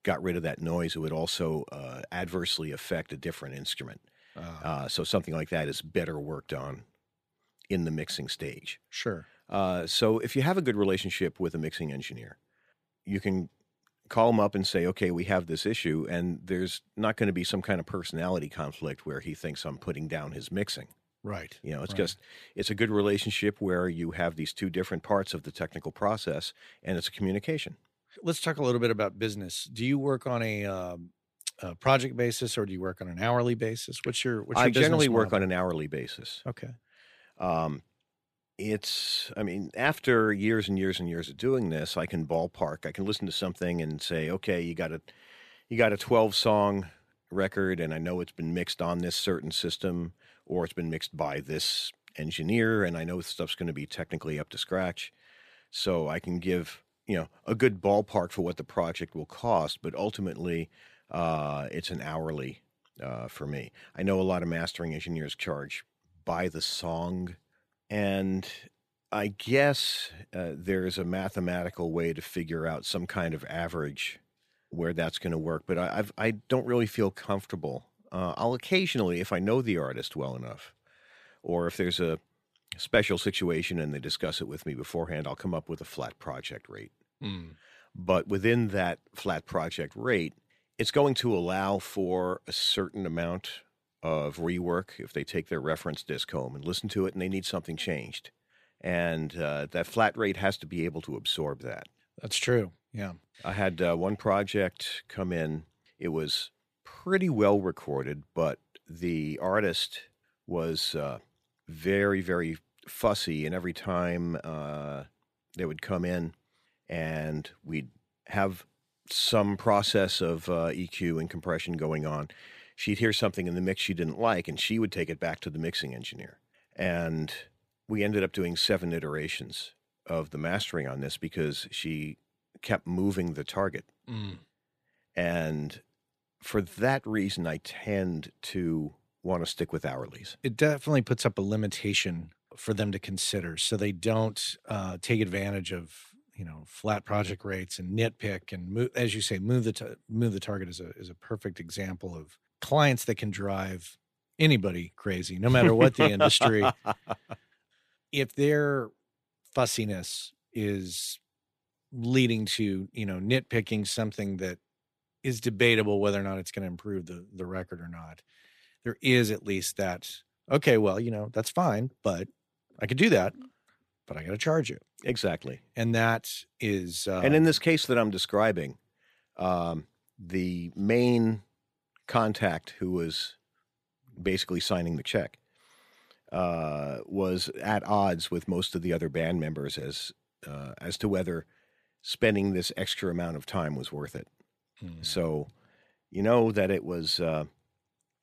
got rid of that noise, it would also uh, adversely affect a different instrument. Oh. Uh, so something like that is better worked on in the mixing stage. Sure. Uh, so if you have a good relationship with a mixing engineer, you can call him up and say, "Okay, we have this issue," and there's not going to be some kind of personality conflict where he thinks I'm putting down his mixing. Right. You know, it's right. just it's a good relationship where you have these two different parts of the technical process, and it's a communication. Let's talk a little bit about business. Do you work on a, um, a project basis or do you work on an hourly basis? What's your? What's your I business generally level? work on an hourly basis. Okay. Um, it's. I mean, after years and years and years of doing this, I can ballpark. I can listen to something and say, okay, you got a, you got a twelve-song record, and I know it's been mixed on this certain system, or it's been mixed by this engineer, and I know stuff's going to be technically up to scratch. So I can give. You know, a good ballpark for what the project will cost, but ultimately uh, it's an hourly uh, for me. I know a lot of mastering engineers charge by the song, and I guess uh, there's a mathematical way to figure out some kind of average where that's going to work, but I, I've, I don't really feel comfortable. Uh, I'll occasionally, if I know the artist well enough, or if there's a special situation and they discuss it with me beforehand, I'll come up with a flat project rate. Mm. But within that flat project rate, it's going to allow for a certain amount of rework if they take their reference disc home and listen to it and they need something changed. And uh, that flat rate has to be able to absorb that. That's true. Yeah. I had uh, one project come in. It was pretty well recorded, but the artist was uh, very, very fussy. And every time uh, they would come in, and we'd have some process of uh, EQ and compression going on. She'd hear something in the mix she didn't like, and she would take it back to the mixing engineer. And we ended up doing seven iterations of the mastering on this because she kept moving the target. Mm. And for that reason, I tend to want to stick with hourlies. It definitely puts up a limitation for them to consider so they don't uh, take advantage of. You know, flat project right. rates and nitpick, and move, as you say, move the t- move the target is a is a perfect example of clients that can drive anybody crazy, no matter what the industry. if their fussiness is leading to you know, nitpicking something that is debatable whether or not it's going to improve the, the record or not, there is at least that. Okay, well, you know, that's fine, but I could do that but i gotta charge you exactly and that is uh... and in this case that i'm describing um, the main contact who was basically signing the check uh, was at odds with most of the other band members as uh, as to whether spending this extra amount of time was worth it mm-hmm. so you know that it was